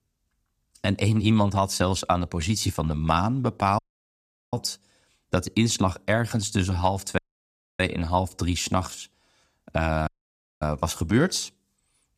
En één iemand had zelfs aan de positie van de maan bepaald... dat de inslag ergens tussen half twee en half drie s nachts uh, was gebeurd...